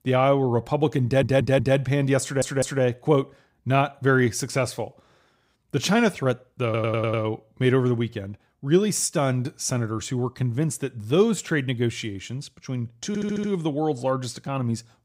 the Iowa Republican deadpanned yesterday, "quote, not very successful." The China threat, though, made over the weekend, really stunned senators who were convinced that those trade negotiations between two of the world's largest economies